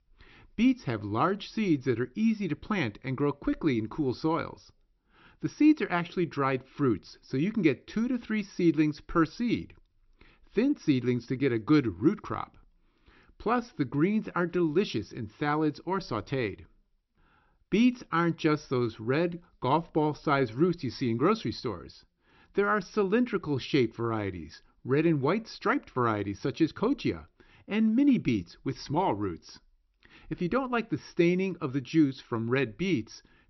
Beets have large seeds that are easy to plant and grow quickly in cool soils. The seeds are actually dried fruits, so you can get two to three seedlings per seed. Thin seedlings to get a good root crop. Plus, the greens are delicious in salads or sauteed. Beets aren't just those red golf ball sized roots you see in grocery stores. There are cylindrical shaped varieties, red and white striped varieties such as cochia, and mini beets with small roots. If you don't like the staining of the juice from red beets,